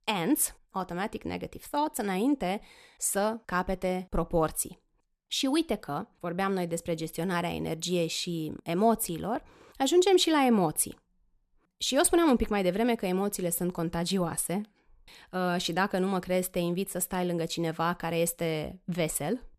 ands, automatic negative thoughts înainte să capete proporții. Și uite că vorbeam noi despre gestionarea energiei și emoțiilor, ajungem și la emoții. Și eu spuneam un pic mai devreme că emoțiile sunt contagioase. Și dacă nu mă crezi, te invit să stai lângă cineva care este vesel,